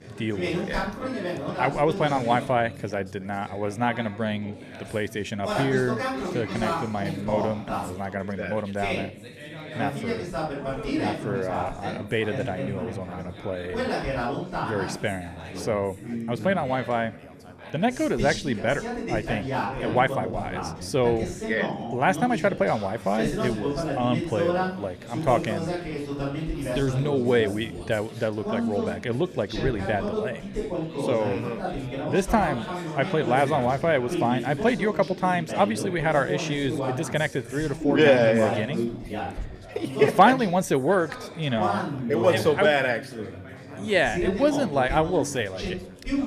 deal with it. Yeah. Right I, I was playing on Wi-Fi because I did not. I was not gonna bring the PlayStation up here to connect to my modem, and I was not gonna bring Thatch. the modem down there. Not for. Not for uh, a beta that I knew I was only going to play very sparingly. So I was playing on Wi-Fi. The netcode is actually better, I think, mm-hmm. at Wi-Fi wise. So yeah, last time I tried to play on Wi-Fi, it was unplayable. Like I'm talking, there's no way we that, that looked like rollback. It looked like really bad delay. So mm-hmm. this time I played Laz on Wi-Fi. It was fine. I played you a couple times. Obviously, we had our issues. It disconnected three or four yeah, times in yeah, the yeah. beginning. Yeah. But finally, once it worked, you know, it wasn't so I, bad actually. Yeah, it wasn't like I will say, like, it,